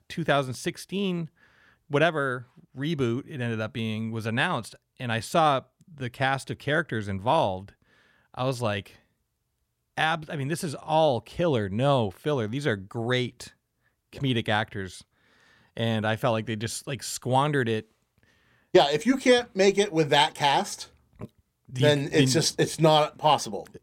2016 whatever reboot it ended up being was announced and i saw the cast of characters involved i was like abs i mean this is all killer no filler these are great comedic actors and i felt like they just like squandered it yeah if you can't make it with that cast the, then it's the, just it's not possible